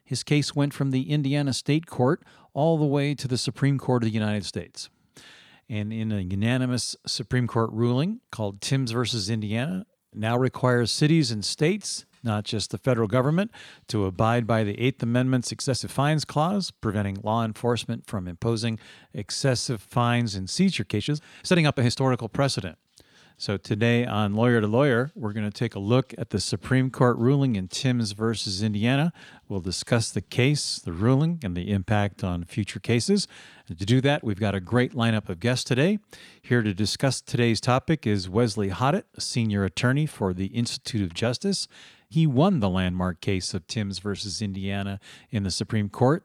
his case went from the Indiana State Court all the way to the Supreme Court of the United States. And in a unanimous Supreme Court ruling called Tim's versus Indiana, now requires cities and states, not just the federal government, to abide by the Eighth Amendment's Excessive Fines Clause, preventing law enforcement from imposing excessive fines in seizure cases, setting up a historical precedent so today on lawyer to lawyer we're going to take a look at the supreme court ruling in tims versus indiana we'll discuss the case the ruling and the impact on future cases and to do that we've got a great lineup of guests today here to discuss today's topic is wesley a senior attorney for the institute of justice he won the landmark case of Timms versus Indiana in the Supreme Court